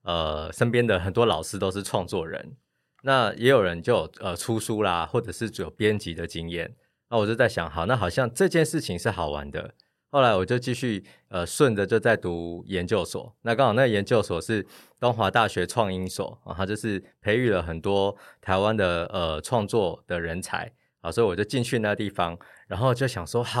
呃，身边的很多老师都是创作人，那也有人就有呃出书啦，或者是有编辑的经验，那我就在想，好，那好像这件事情是好玩的。后来我就继续呃顺着就在读研究所，那刚好那个研究所是东华大学创英所啊，它就是培育了很多台湾的呃创作的人才啊，所以我就进去那个地方，然后就想说